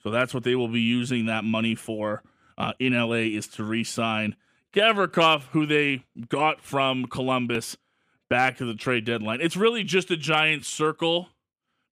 So that's what they will be using that money for uh, in LA, is to re sign Gavrikov, who they got from Columbus back of the trade deadline it's really just a giant circle